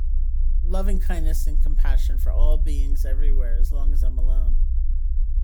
loving kindness and compassion for all beings everywhere as long as I'm alone.